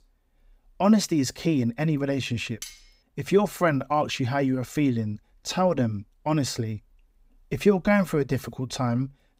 Honesty is key in any relationship. If your friend asks you how you are feeling, Tell them honestly. If you're going through a difficult time,